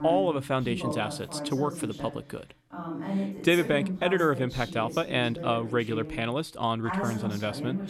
all of a foundation's assets to work for the public good. David Bank, editor of Impact Alpha and a regular panelist on returns on investment,